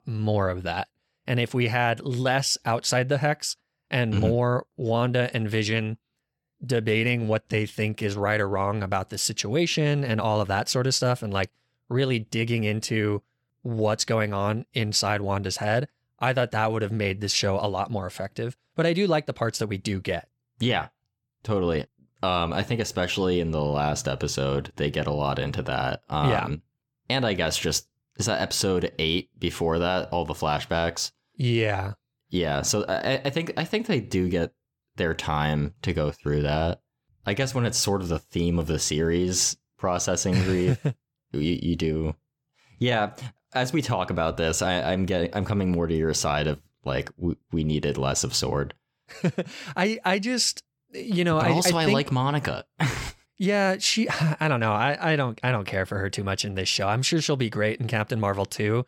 more of that and if we had less outside the hex and mm-hmm. more wanda and vision debating what they think is right or wrong about the situation and all of that sort of stuff and like really digging into what's going on inside wanda's head i thought that would have made this show a lot more effective but i do like the parts that we do get yeah totally um, I think, especially in the last episode, they get a lot into that. Um, yeah. and I guess just is that episode eight before that all the flashbacks. Yeah, yeah. So I, I think I think they do get their time to go through that. I guess when it's sort of the theme of the series, processing grief. you, you do, yeah. As we talk about this, I, I'm getting I'm coming more to your side of like we, we needed less of sword. I I just. You know, i also I, I, I think, like Monica. yeah, she I don't know. I, I don't I don't care for her too much in this show. I'm sure she'll be great in Captain Marvel too,